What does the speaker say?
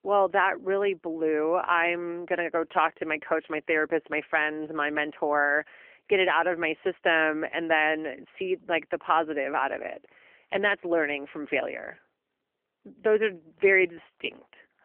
well, that really blew. I'm going to go talk to my coach, my therapist, my friends, my mentor, get it out of my system and then see like the positive out of it. And that's learning from failure. Those are very distinct,